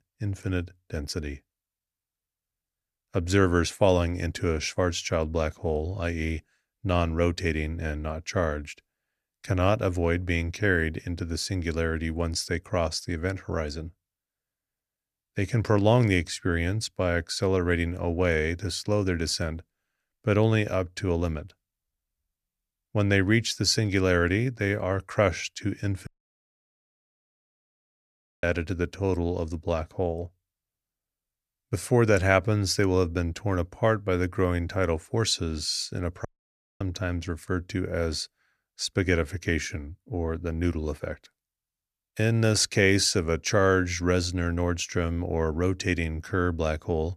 infinite density. Observers falling into a Schwarzschild black hole, i.e., non rotating and not charged, cannot avoid being carried into the singularity once they cross the event horizon. They can prolong the experience by accelerating away to slow their descent but only up to a limit when they reach the singularity they are crushed to infinite added to the total of the black hole before that happens they will have been torn apart by the growing tidal forces in a process sometimes referred to as spaghettification or the noodle effect in this case of a charged resner nordstrom or rotating kerr black hole